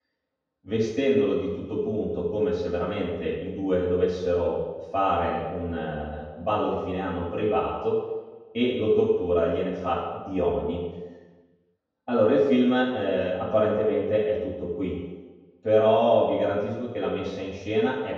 vestendolo di tutto punto come se veramente i due dovessero fare un ballo di fine anno privato e lo tortura, gliene fa di ogni. Allora il film eh, apparentemente è tutto qui, però vi garantisco che la messa in scena è